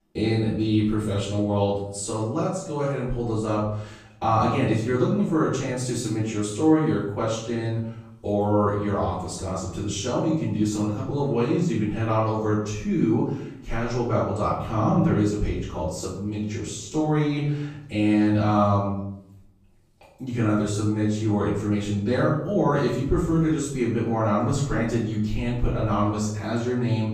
in the professional world. So let's go ahead and pull those up. Uh, again, if you're looking for a chance to submit your story, your question, or your office gossip to the show, you can do so in a couple of ways. You can head on over to casualbabble.com, there is a page called Submit Your Story. And, um, you can either submit your information there, or if you prefer to just be a bit more anonymous, granted, you can put anonymous as your name